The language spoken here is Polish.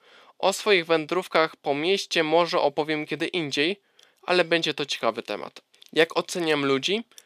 O swoich wędrówkach po mieście może opowiem kiedy indziej ale będzie to ciekawy temat. Jak oceniam ludzi?